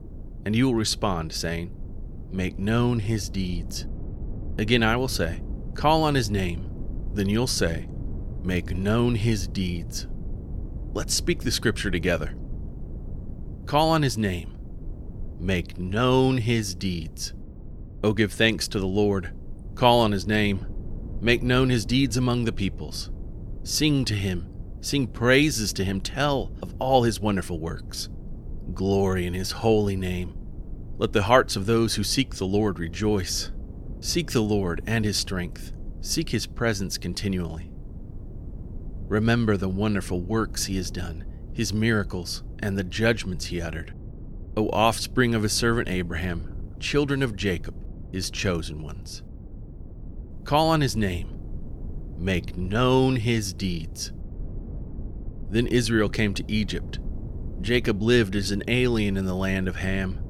And you will respond, saying, Make known his deeds. Again, I will say, Call on his name. Then you'll say, Make known his deeds. Let's speak the scripture together. Call on his name, make known his deeds. O oh, give thanks to the Lord, call on his name, make known his deeds among the peoples. Sing to him, sing praises to him, tell of all his wonderful works. Glory in his holy name, let the hearts of those who seek the Lord rejoice. Seek the Lord and his strength, seek his presence continually. Remember the wonderful works he has done, his miracles, and the judgments he uttered. O offspring of his servant Abraham, children of Jacob, his chosen ones. Call on his name, make known his deeds. Then Israel came to Egypt. Jacob lived as an alien in the land of Ham.